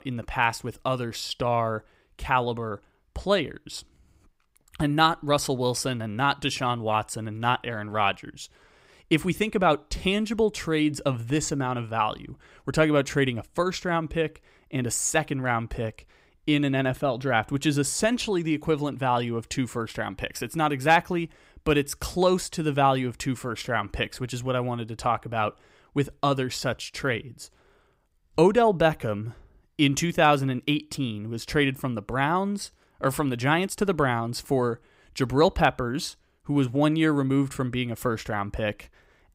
in the past with other star caliber players and not russell wilson and not deshaun watson and not aaron rodgers If we think about tangible trades of this amount of value, we're talking about trading a first round pick and a second round pick in an NFL draft, which is essentially the equivalent value of two first round picks. It's not exactly, but it's close to the value of two first round picks, which is what I wanted to talk about with other such trades. Odell Beckham in 2018 was traded from the Browns or from the Giants to the Browns for Jabril Peppers. Who was one year removed from being a first round pick,